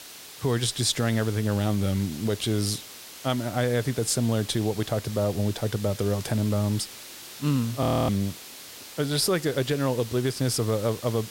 who are just destroying everything around them, which is I, mean, I, I think that's similar to what we talked about when we talked about the real Tenenbaums. Mm. Um, just like a, a general obliviousness of a of a